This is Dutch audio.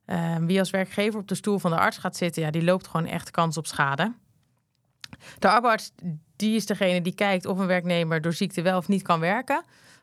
Uh, wie als werkgever op de stoel van de arts gaat zitten, ja, die loopt gewoon echt kans op schade. De die is degene die kijkt of een werknemer door ziekte wel of niet kan werken.